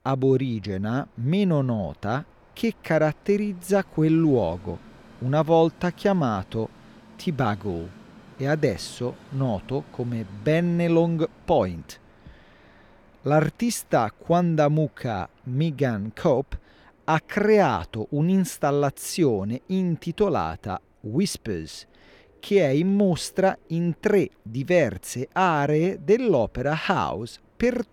aborigena meno nota che caratterizza quel luogo, una volta chiamato Tibago e adesso noto come Bennelong Point. L'artista Quandamuca Megan Cope ha creato un'installazione intitolata Whispers che è in mostra in tre diverse aree dell'Opera House per